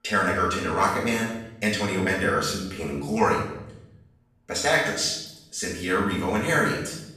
Tara Naggerton in Rocketman, Antonio Banderas in Pain and Glory. Best Actress Cynthia Erivo and Harriet,